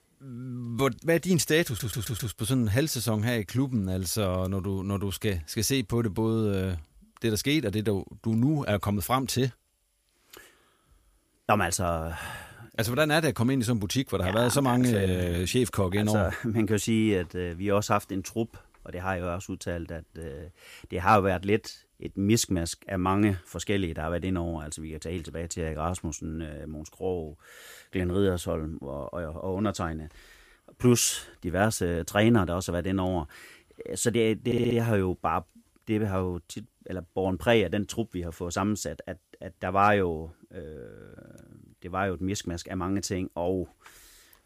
hvad er din status på sådan en halv sæson her i klubben, altså, når du, når du skal, skal se på det både, uh det, der skete, og det, du nu er kommet frem til? Jamen, altså... Altså, hvordan er det at komme ind i sådan en butik, hvor der ja, har været så mange altså, uh, chefkokke altså, indover? Altså. Man kan jo sige, at uh, vi har også haft en trup, og det har jo også udtalt, at uh, det har jo været lidt et miskmask af mange forskellige, der har været indover. Altså, vi kan tage helt tilbage til Rasmussen, uh, Måns Krogh, Glenn Blin. Ridersholm og, og, og, og undertegne. Plus diverse trænere, der også har været indover. Så det, det har jo bare... det har jo tit eller borgen præg af den trup, vi har fået sammensat, at, at der var jo, øh, det var jo et miskmask af mange ting, og